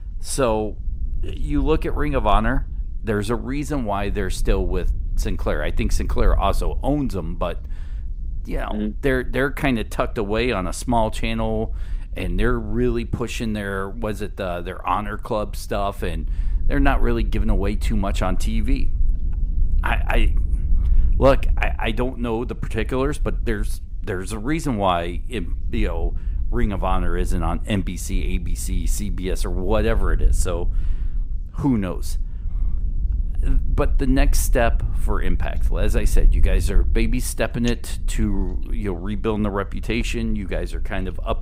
So you look at Ring of Honor. There's a reason why they're still with Sinclair. I think Sinclair also owns them, but you yeah, know they're they're kind of tucked away on a small channel, and they're really pushing their was it the their Honor Club stuff, and they're not really giving away too much on TV. I, I look, I, I don't know the particulars, but there's there's a reason why it, you know Ring of Honor isn't on NBC, ABC, CBS, or whatever it is. So who knows. But the next step for Impact, as I said, you guys are baby stepping it to you know rebuilding the reputation. You guys are kind of up